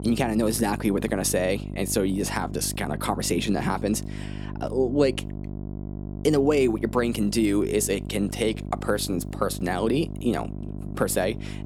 and you kind of know exactly what they're going to say. And so you just have this kind of conversation that happens. Like, in a way, what your brain can do is it can take a person's personality, you know, per se,